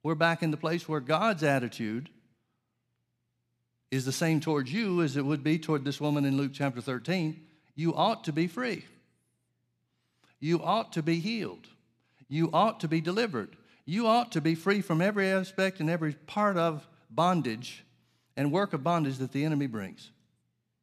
We're back in the place where God's attitude is the same towards you as it would be toward this woman in Luke chapter 13. You ought to be free. You ought to be healed. You ought to be delivered. You ought to be free from every aspect and every part of bondage and work of bondage that the enemy brings.